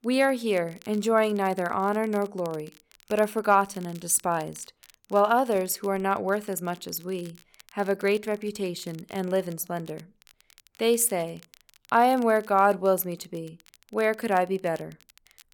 we are here, enjoying neither honor nor glory, but are forgotten and despised, while others, who are not worth as much as we, have a great reputation and live in splendor. They say, I am where God wills me to be, where could I be better?